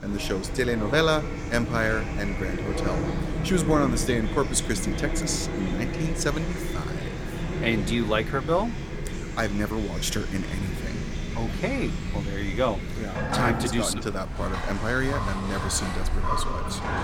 and the shows telenovela empire and grand hotel she was born on this day in Corpus Christi, Texas, in 1975. And do you like her, Bill? I've never watched her in anything. Okay, well there you go. Yeah, time I haven't to do. Gotten st- to that part of Empire yet? And I've never seen Desperate Housewives.